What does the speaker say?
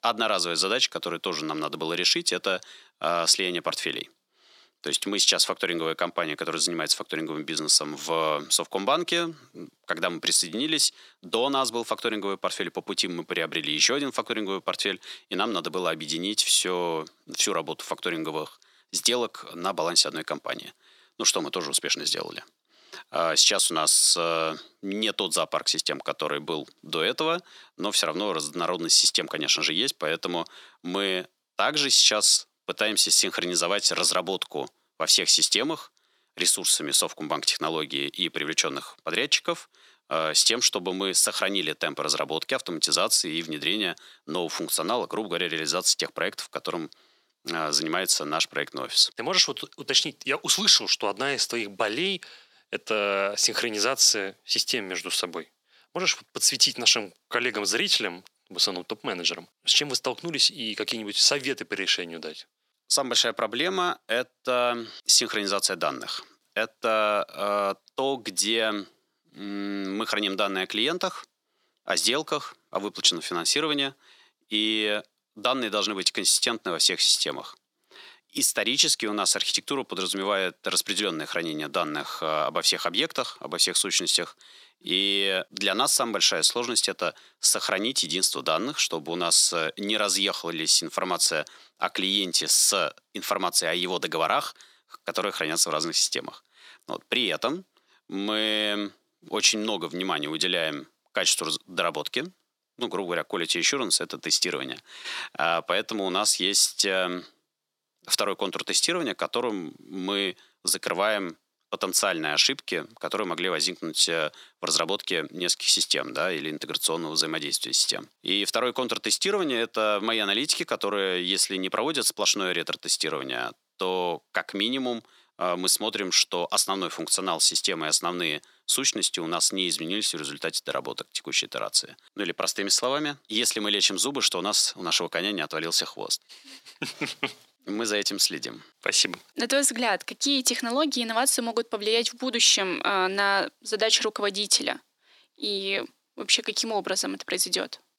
одноразовая задача, которую тоже нам надо было решить, это э, слияние портфелей. То есть мы сейчас факторинговая компания, которая занимается факторинговым бизнесом в Совкомбанке. Когда мы присоединились, до нас был факторинговый портфель, по пути мы приобрели еще один факторинговый портфель, и нам надо было объединить все, всю работу факторинговых сделок на балансе одной компании. Ну что, мы тоже успешно сделали. Сейчас у нас не тот зоопарк систем, который был до этого, но все равно разнородность систем, конечно же, есть. Поэтому мы также сейчас пытаемся синхронизовать разработку во всех системах ресурсами Совкомбанк Технологии и привлеченных подрядчиков с тем, чтобы мы сохранили темпы разработки, автоматизации и внедрения нового функционала, грубо говоря, реализации тех проектов, которым занимается наш проектный офис. Ты можешь вот уточнить? Я услышал, что одна из твоих болей – это синхронизация систем между собой. Можешь подсветить нашим коллегам-зрителям, в основном топ-менеджерам, с чем вы столкнулись и какие-нибудь советы по решению дать? Самая большая проблема ⁇ это синхронизация данных. Это э, то, где м- мы храним данные о клиентах, о сделках, о выплаченном финансировании, и данные должны быть консистентны во всех системах. Исторически у нас архитектура подразумевает распределенное хранение данных обо всех объектах, обо всех сущностях, и для нас самая большая сложность это сохранить единство данных, чтобы у нас не разъехалась информация о клиенте с информацией о его договорах, которые хранятся в разных системах. Вот. При этом мы очень много внимания уделяем качеству доработки. Ну, грубо говоря, quality assurance это тестирование. Поэтому у нас есть второй контртестирование, которым мы закрываем потенциальные ошибки, которые могли возникнуть в разработке нескольких систем да, или интеграционного взаимодействия систем. И второй контртестирование — это мои аналитики, которые, если не проводят сплошное ретро-тестирование, то как минимум мы смотрим, что основной функционал системы и основные сущности у нас не изменились в результате доработок текущей итерации. Ну или простыми словами, если мы лечим зубы, что у нас у нашего коня не отвалился хвост. Мы за этим следим. Спасибо. На твой взгляд, какие технологии и инновации могут повлиять в будущем на задачи руководителя? И вообще каким образом это произойдет?